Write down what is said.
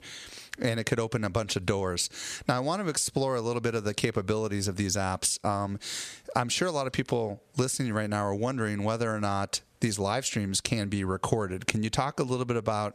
and it could open a bunch of doors now i want to explore a little bit of the capabilities of these apps um I'm sure a lot of people listening right now are wondering whether or not these live streams can be recorded. Can you talk a little bit about